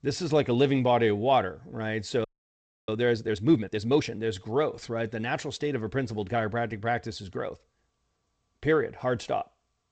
this is like a living body of water, right? So there's there's movement, there's motion, there's growth, right? The natural state of a principled chiropractic practice is growth. Period. Hard stop.